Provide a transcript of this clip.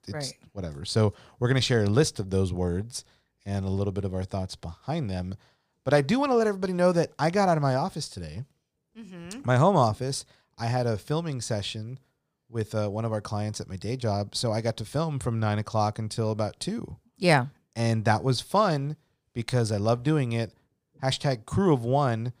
it's right. whatever. So, we're going to share a list of those words and a little bit of our thoughts behind them. But I do want to let everybody know that I got out of my office today, mm-hmm. my home office. I had a filming session. With uh, one of our clients at my day job, so I got to film from nine o'clock until about two. Yeah, and that was fun because I love doing it. Hashtag crew of one.